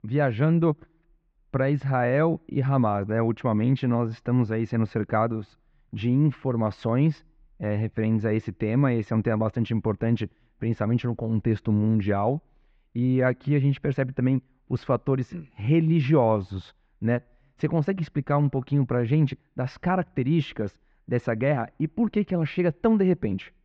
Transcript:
Viajando para Israel e Hamas. Né? Ultimamente, nós estamos aí sendo cercados de informações é, referentes a esse tema. Esse é um tema bastante importante, principalmente no contexto mundial. E aqui a gente percebe também os fatores religiosos. Né? Você consegue explicar um pouquinho para a gente das características dessa guerra e por que, que ela chega tão de repente?